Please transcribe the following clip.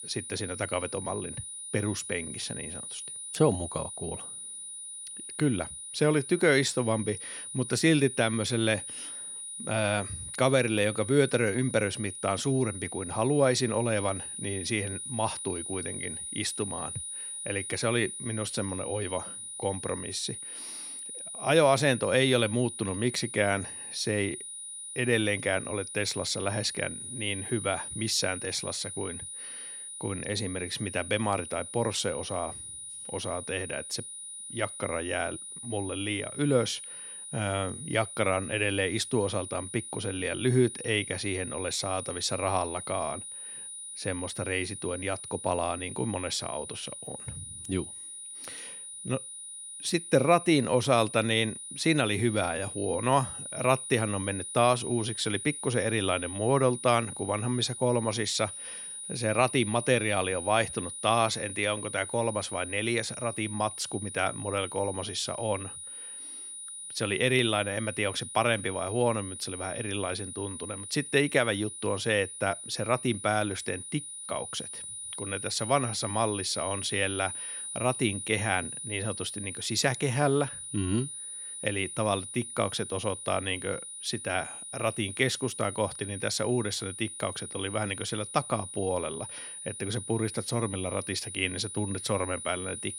sitten siinä takavetomallin peruspengissä niin sanotusti. Se on mukava kuulla. Kyllä, se oli tyköistovampi, mutta silti tämmöiselle äh, kaverille, jonka ympärysmitta on suurempi kuin haluaisin olevan, niin siihen mahtui kuitenkin istumaan. Eli se oli minusta semmoinen oiva kompromissi ajoasento ei ole muuttunut miksikään. Se ei edelleenkään ole Teslassa läheskään niin hyvä missään Teslassa kuin, kuin esimerkiksi mitä Bemari tai Porsche osaa, osaa tehdä. Että se jakkara jää mulle liian ylös. Ää, jakkaran edelleen istuosaltaan osaltaan pikkusen liian lyhyt eikä siihen ole saatavissa rahallakaan semmoista reisituen jatkopalaa niin kuin monessa autossa on. Joo sitten ratin osalta, niin siinä oli hyvää ja huonoa. Rattihan on mennyt taas uusiksi, se oli pikkusen erilainen muodoltaan kuin vanhammissa kolmosissa. Se ratin materiaali on vaihtunut taas. En tiedä, onko tämä kolmas vai neljäs ratin matsku, mitä model kolmosissa on. Se oli erilainen. En tiedä, onko se parempi vai huono, mutta se oli vähän erilaisen tuntunen. Mutta sitten ikävä juttu on se, että se ratin päällysteen tikkaukset, kun ne tässä vanhassa mallissa on siellä ratin kehän niin sanotusti niin kuin sisäkehällä. Mm-hmm. Eli tavallaan tikkaukset osoittaa niin kuin sitä ratin keskustaa kohti, niin tässä uudessa ne tikkaukset oli vähän niin kuin siellä takapuolella. Että kun sä puristat sormilla ratista kiinni, niin sä tunnet sormen päällä ne